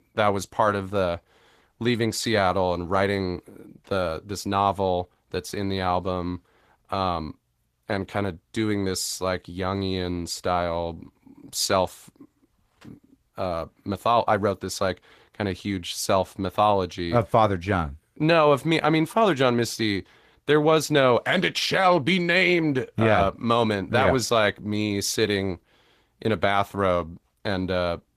that was part of the leaving Seattle and writing the this novel that's in the album, um, and kind of doing this like Youngian style self uh, mythology. I wrote this like kind of huge self mythology of uh, Father John. No, of me. I mean, Father John Misty. There was no "and it shall be named" yeah. uh, moment. That yeah. was like me sitting in a bathrobe and uh,